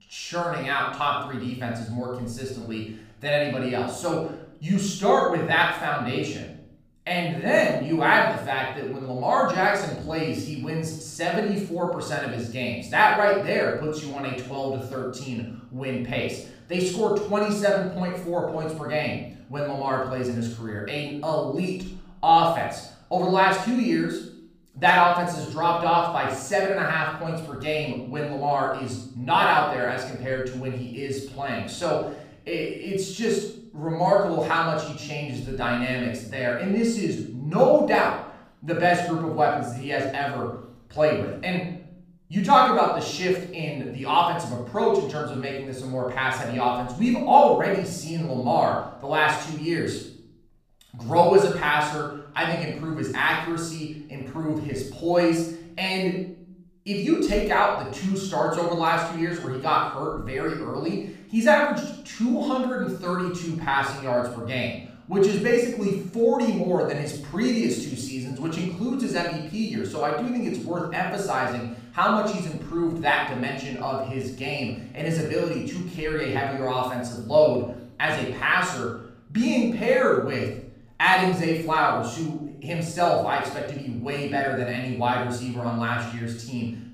churning out top three defenses more consistently than anybody else. So you start with that foundation, and then you add the fact that when Lamar Jackson plays, he wins 74% of his games. That right there puts you on a 12 to 13 win pace. They score 27.4 points per game when Lamar plays in his career, an elite offense. Over the last two years, that offense is dropped off by seven and a half points per game when lamar is not out there as compared to when he is playing so it's just remarkable how much he changes the dynamics there and this is no doubt the best group of weapons that he has ever played with and you talk about the shift in the offensive approach in terms of making this a more pass-heavy offense we've already seen lamar the last two years Grow as a passer, I think improve his accuracy, improve his poise. And if you take out the two starts over the last two years where he got hurt very early, he's averaged 232 passing yards per game, which is basically 40 more than his previous two seasons, which includes his MVP year. So I do think it's worth emphasizing how much he's improved that dimension of his game and his ability to carry a heavier offensive load as a passer, being paired with. Adding Zay Flowers, who himself I expect to be way better than any wide receiver on last year's team.